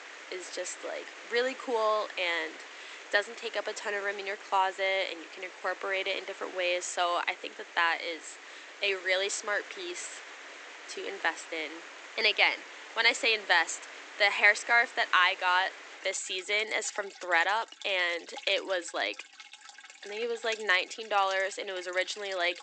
is just like really cool and doesn't take up a ton of room in your closet, and you can incorporate it in different ways. So I think that that is a really smart piece to invest in. And again, when I say invest, the hair scarf that I got this season is from Thread Up, and it was like I think it was like nineteen dollars and it was originally like